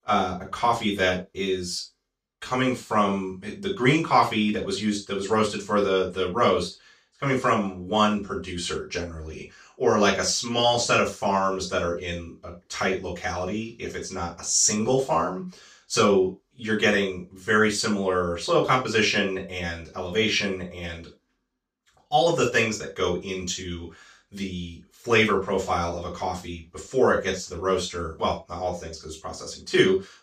uh, a coffee that is coming from the green coffee that was used that was roasted for the the roast coming from one producer generally or like a small set of farms that are in a tight locality if it's not a single farm so you're getting very similar soil composition and elevation and all of the things that go into the flavor profile of a coffee before it gets to the roaster well not all the things cuz processing too